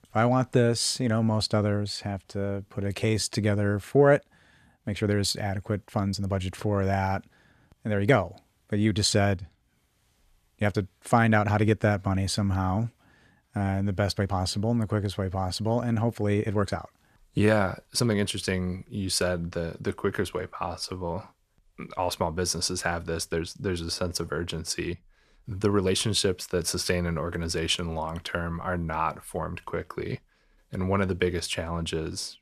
if i want this you know most others have to put a case together for it make sure there's adequate funds in the budget for that and there you go but you just said you have to find out how to get that money somehow uh, in the best way possible in the quickest way possible and hopefully it works out. Yeah, something interesting you said the the quickest way possible. All small businesses have this. There's there's a sense of urgency. The relationships that sustain an organization long term are not formed quickly. And one of the biggest challenges